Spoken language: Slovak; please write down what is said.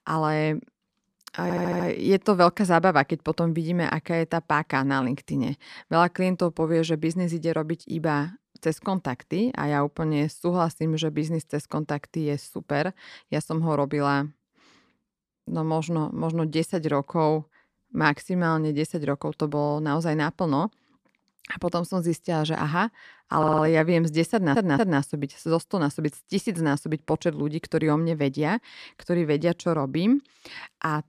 ale je to veľká zábava, keď potom vidíme, aká je tá páka na LinkedIn. Veľa klientov povie, že biznis ide robiť iba cez kontakty a ja úplne súhlasím, že biznis cez kontakty je super. Ja som ho robila no možno, možno 10 rokov, maximálne 10 rokov, to bolo naozaj naplno a potom som zistila, že aha, ale ja viem z 10 násobiť, zo 100 násobiť, z 1000 násobiť počet ľudí, ktorí o mne vedia, ktorí vedia, čo robím. A